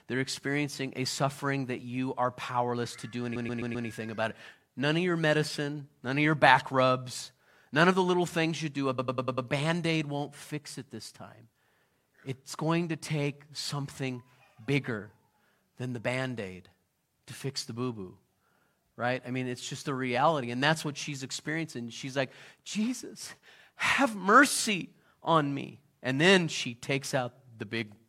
they're experiencing a suffering that you are powerless to do anything about it. None of your medicine, none of your back rubs, none of the little things you do, a band aid won't fix it this time. It's going to take something bigger than the band aid to fix the boo boo, right? I mean, it's just a reality, and that's what she's experiencing. She's like, Jesus. Have mercy on me. And then she takes out the big,